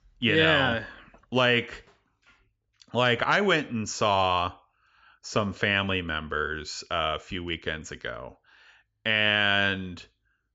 You yeah. know? Like, like... I went and saw... Some family members... Uh, a few weekends ago. And...